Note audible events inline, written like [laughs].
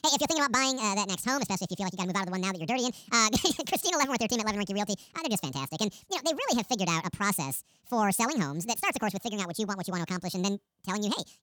hey if you're thinking about buying uh, that next home especially if you feel like you got to move out of the one now that you're dirty in uh, [laughs] christina levin with their team at 11 Realty, realty uh, they're just fantastic and you know they really have figured out a process for selling homes that starts of course with figuring out what you want what you want to accomplish and then Telling you, hey,